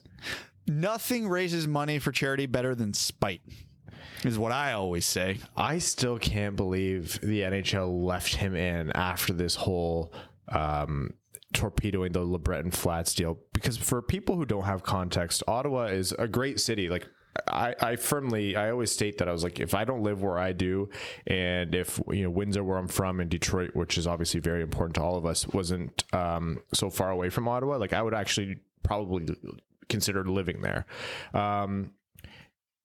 Nothing raises money for charity better than spite, is what I always say. I still can't believe the NHL left him in after this whole, um, torpedoing the libretto flats deal because for people who don't have context ottawa is a great city like I, I firmly i always state that i was like if i don't live where i do and if you know windsor where i'm from in detroit which is obviously very important to all of us wasn't um, so far away from ottawa like i would actually probably consider living there um,